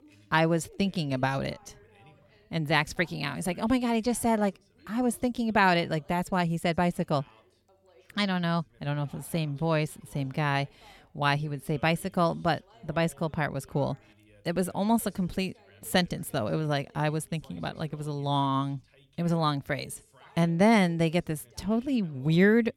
i was thinking about it and zach's freaking out he's like oh my god he just said like i was thinking about it like that's why he said bicycle i don't know i don't know if it's the same voice the same guy why he would say bicycle but the bicycle part was cool it was almost a complete sentence though it was like i was thinking about it, like it was a long it was a long phrase and then they get this totally weird